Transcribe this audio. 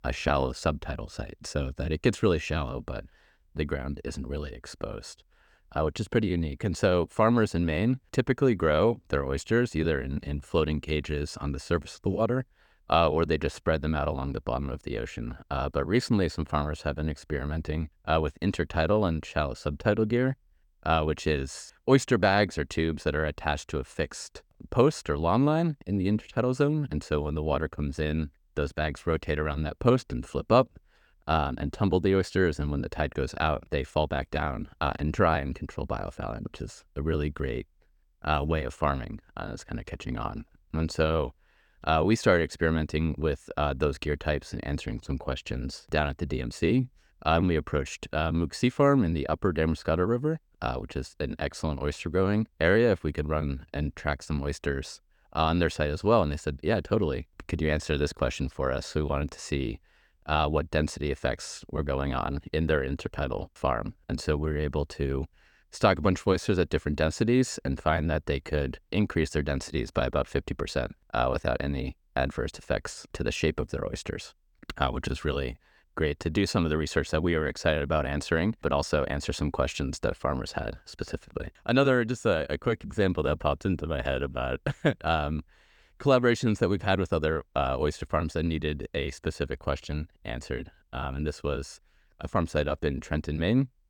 a shallow subtidal site, so that it gets really shallow, but the ground isn't really exposed, uh, which is pretty unique. And so, farmers in Maine typically grow their oysters either in, in floating cages on the surface of the water, uh, or they just spread them out along the bottom of the ocean. Uh, but recently, some farmers have been experimenting uh, with intertidal and shallow subtidal gear, uh, which is oyster bags or tubes that are attached to a fixed post or lawn line in the intertidal zone. And so, when the water comes in, those bags rotate around that post and flip up, um, and tumble the oysters. And when the tide goes out, they fall back down uh, and dry. And control biofouling, which is a really great uh, way of farming. Uh, it's kind of catching on. And so, uh, we started experimenting with uh, those gear types and answering some questions down at the DMC. Um, we approached uh, Mook Sea Farm in the Upper Damascotta River, uh, which is an excellent oyster growing area. If we could run and track some oysters on their site as well, And they said, "Yeah, totally. Could you answer this question for us? So we wanted to see uh, what density effects were going on in their interpedal farm. And so we were able to stock a bunch of oysters at different densities and find that they could increase their densities by about fifty percent uh, without any adverse effects to the shape of their oysters, uh, which is really, great to do some of the research that we were excited about answering, but also answer some questions that farmers had specifically. another just a, a quick example that popped into my head about um, collaborations that we've had with other uh, oyster farms that needed a specific question answered, um, and this was a farm site up in trenton, maine,